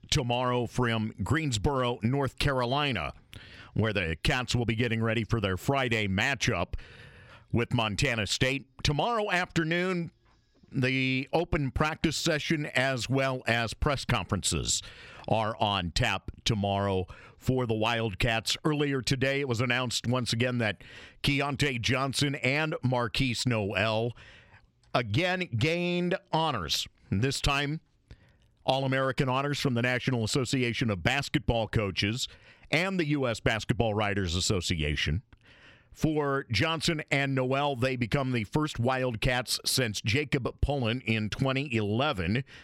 tomorrow from Greensboro, North Carolina, where the Cats will be getting ready for their Friday matchup with Montana State. Tomorrow afternoon, the open practice session as well as press conferences are on tap tomorrow for the Wildcats. Earlier today, it was announced once again that Keontae Johnson and Marquis Noel again gained honors. And this time, All American honors from the National Association of Basketball Coaches and the U.S. Basketball Writers Association. For Johnson and Noel, they become the first Wildcats since Jacob Pullen in 2011